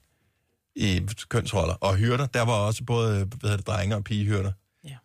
i kønsroller og hyrder. Der var også både øh, hvad hedder det, drenge og pigehyrder.